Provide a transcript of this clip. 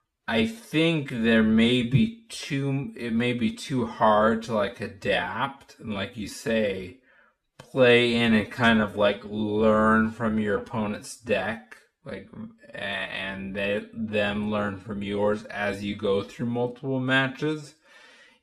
I think there may be too it may be too hard to like adapt and like you say, play in and kind of like learn from your opponent's deck, like and they, them learn from yours as you go through multiple matches,